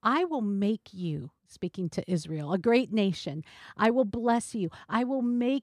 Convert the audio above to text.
I will make you, speaking to Israel, a great nation. I will bless you. I will